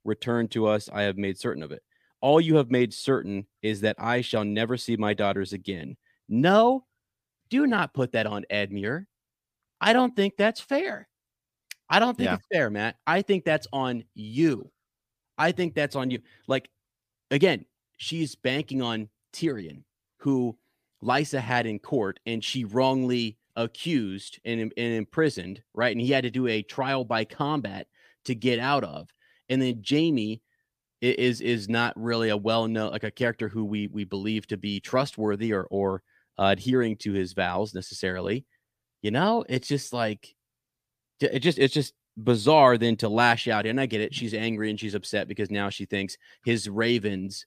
return to us. I have made certain of it. All you have made certain is that I shall never see my daughters again. No, do not put that on Edmure. I don't think that's fair. I don't think yeah. it's fair, Matt. I think that's on you. I think that's on you. Like, again, she's banking on Tyrion, who Lysa had in court and she wrongly accused and, and imprisoned, right? And he had to do a trial by combat to get out of and then jamie is is not really a well-known like a character who we we believe to be trustworthy or or uh, adhering to his vows necessarily you know it's just like it just it's just bizarre then to lash out and i get it she's angry and she's upset because now she thinks his ravens